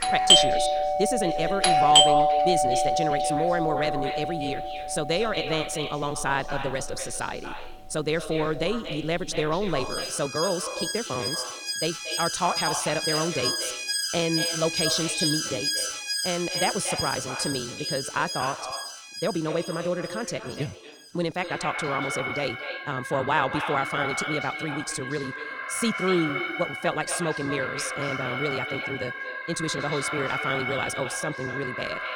practitioners. This is an ever evolving business that generates more and more revenue every year. So they are advancing alongside of the rest of society. So therefore, they leverage their own labor. So girls keep their phones, they are taught how to set up their own dates. And locations to meet dates, and that was surprising to me because I thought there'll be no way for my daughter to contact me. Yeah. When in fact I talked to her almost every day, um, for a while before I finally took me about three weeks to really see through what felt like smoke and mirrors, and um, really I think through the intuition of the Holy Spirit, I finally realized oh something really bad.